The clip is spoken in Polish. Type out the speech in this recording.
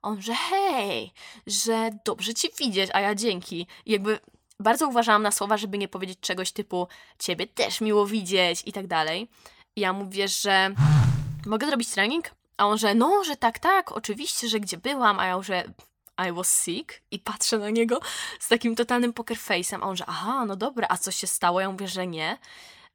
On, że hej, że dobrze cię widzieć, a ja dzięki. I jakby bardzo uważałam na słowa, żeby nie powiedzieć czegoś typu, ciebie też miło widzieć i tak dalej. Ja mówię, że mogę zrobić trening? A on, że, no, że tak, tak, oczywiście, że gdzie byłam. A on, ja że. I was sick. I patrzę na niego z takim totalnym poker face'em. A on, że, aha, no dobra. A co się stało? Ja mówię, że nie.